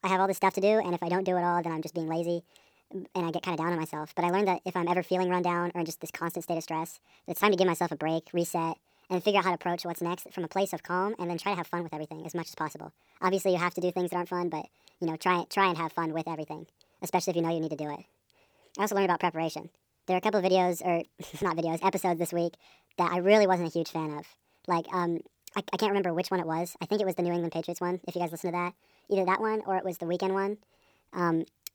I have all this stuff to do and if I don't do it all then I'm just being lazy and i get kind of down on myself but i learned that if i'm ever feeling run down or in just this constant state of stress that it's time to give myself a break reset and figure out how to approach what's next from a place of calm and then try to have fun with everything as much as possible obviously you have to do things that aren't fun but you know try, try and have fun with everything especially if you know you need to do it i also learned about preparation there are a couple of videos or not videos episodes this week that i really wasn't a huge fan of like um, I, I can't remember which one it was i think it was the new england patriots one if you guys listen to that either that one or it was the weekend one um,